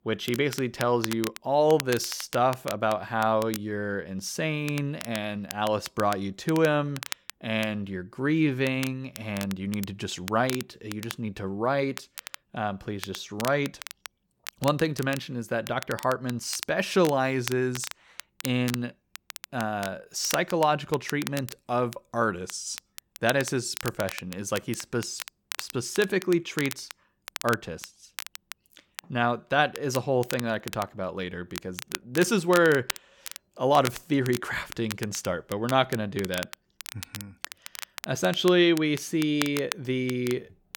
which he basically tells you all this stuff about how you're insane and alice brought you to him and you're grieving and you need to just write you just need to write um, please just write one thing to mention is that dr hartman specializes in uh, psychological treatment of artists that is his profession is like he spe- specifically treats artists now that is a whole thing that i could talk about later because th- this is where a lot of theory crafting can start but we're not going to do that Mm-hmm. Essentially, we see the